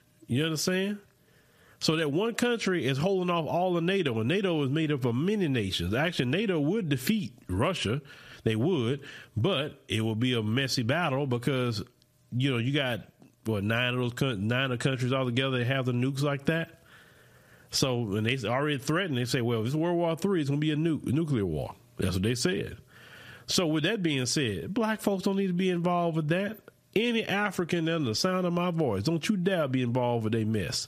You understand? Know so, that one country is holding off all of NATO, and NATO is made up of many nations. Actually, NATO would defeat Russia, they would, but it would be a messy battle because, you know, you got, what, nine of those nine countries all together that have the nukes like that? So, and they already threatened, they say, well, if is World War Three it's going to be a nu- nuclear war. That's what they said. So, with that being said, black folks don't need to be involved with that. Any African under the sound of my voice, don't you dare be involved with a mess.